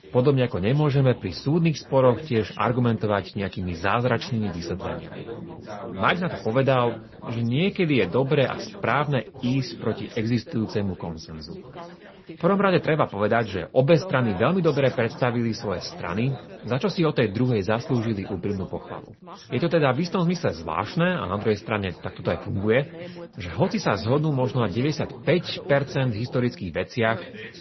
Podobne ako nemôžeme pri súdnych sporoch tiež argumentovať nejakými zázračnými vysvetleniami. Magna to povedal, že niekedy je dobré a správne ísť proti existujúcemu konsenzu. V prvom rade treba povedať, že obe strany veľmi dobre predstavili svoje strany, za čo si o tej druhej zaslúžili úprimnú pochvalu. Je to teda v istom zmysle zvláštne a na druhej strane takto to aj funguje, že hoci sa zhodnú možno na 95% historických veciach,